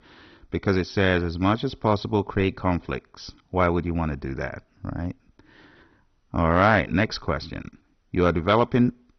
because it says, as much as possible, create conflicts. Why would you want to do that? Right? All right, next question. You are developing.